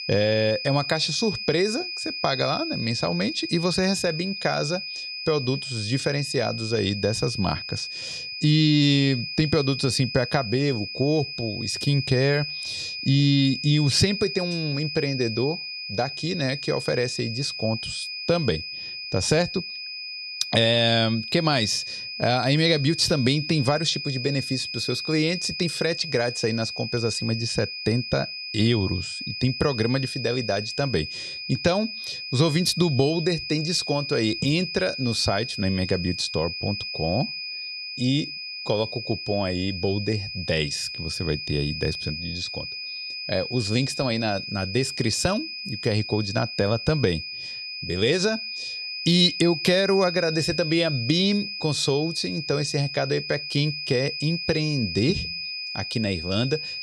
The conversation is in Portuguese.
É, é uma caixa surpresa que você paga lá né, mensalmente e você recebe em casa Produtos diferenciados aí dessas marcas e tem produtos assim para cabelo, corpo, skin care e, e o sempre tem um empreendedor daqui, né? Que oferece aí descontos também, tá certo? É que mais a mega Beauty também tem vários tipos de benefícios para seus clientes e tem frete grátis aí nas compras acima de setenta euros E tem programa de fidelidade também. Então, os ouvintes do Boulder tem desconto aí. Entra no site, no megabuildstore.com e coloca o cupom aí, BOULDER10, que você vai ter aí 10% de desconto. É, os links estão aí na, na descrição e o QR Code na tela também. Beleza? E eu quero agradecer também a Beam Consulting. Então, esse recado aí para quem quer empreender... Aqui na Irlanda,